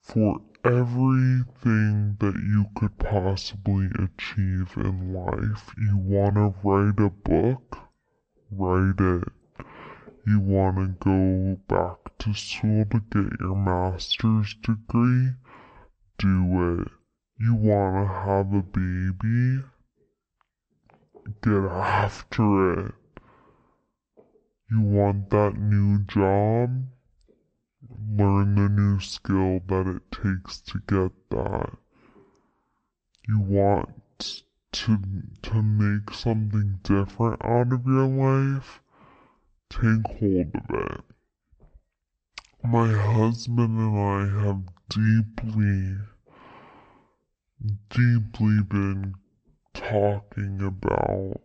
for everything that you could possibly achieve in life. You want to write a book? Write it. You want to go back to school to get your master's degree? Do it. You want to have a baby? Get after it. You want that new job? Learn the new skill that it takes to get that. You want to to make something different out of your life, take hold of it. My husband and I have deeply, deeply been talking about